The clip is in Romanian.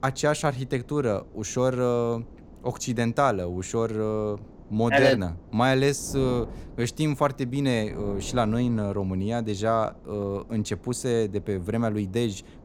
aceeași arhitectură, ușor occidentală, ușor modernă. Mai ales ă, știm foarte bine ă, și la noi în România, deja ă, începuse de pe vremea lui Dej